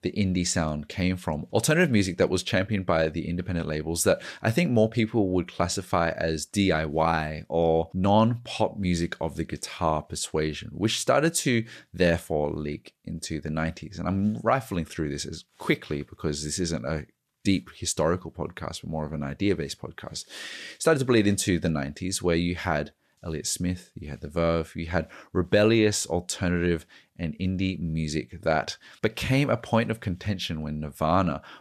the indie sound came from. Alternative music that was championed by the independent labels that I think more people would classify as DIY or non-pop music of the guitar persuasion which started to therefore leak into the 90s. And I'm rifling through this as quickly because this isn't a deep historical podcast but more of an idea-based podcast. It started to bleed into the 90s where you had Elliot Smith, you had The Verve, you had rebellious alternative and indie music that became a point of contention when Nirvana